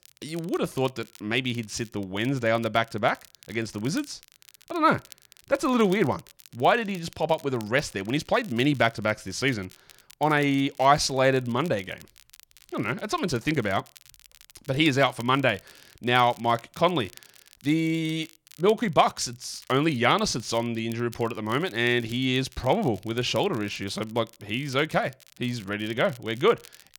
You would have thought that maybe he'd sit the Wednesday on the back-to-back against the Wizards. I don't know. That's a little weird one. Why did he just pop up with a rest there when he's played many back-to-backs this season on a isolated Monday game? I don't know. That's something to think about. But he is out for Monday. Now, Mike Conley, the Milky Bucks. It's only Giannis that's on the injury report at the moment, and he is probable with a shoulder issue. So, like, he's okay. He's ready to go. We're good.